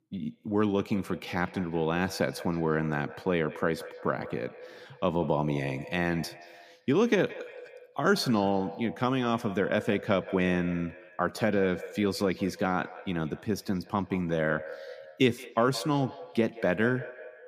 we're looking for captainable assets, when we're in that player price bracket of Yang. and you look at Arsenal, you know, coming off of their FA Cup win. Arteta feels like he's got you know the pistons pumping there. If Arsenal get better,